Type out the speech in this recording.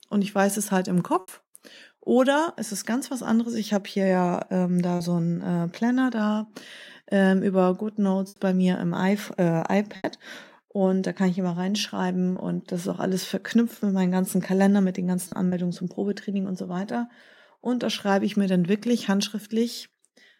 und ich weiß es halt im Kopf. Oder es ist ganz was anderes. Ich habe hier ja ähm, da so einen äh, Planner da ähm, über Good Notes bei mir im äh, iPad. Und da kann ich immer reinschreiben und das ist auch alles verknüpfen mit meinem ganzen Kalender, mit den ganzen Anmeldungen zum Probetraining und so weiter. Und da schreibe ich mir dann wirklich handschriftlich